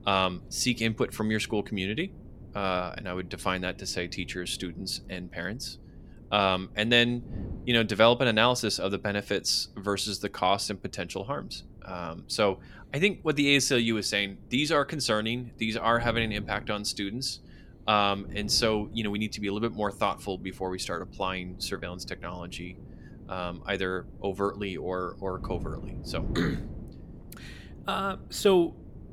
um, seek input from your school community. Uh, and I would define that to say teachers, students, and parents. Um, and then, you know, develop an analysis of the benefits versus the costs and potential harms. Um, so I think what the ASLU is saying, these are concerning. These are having an impact on students. Um, and so, you know, we need to be a little bit more thoughtful before we start applying surveillance technology. Um, either overtly or or covertly. So, uh, so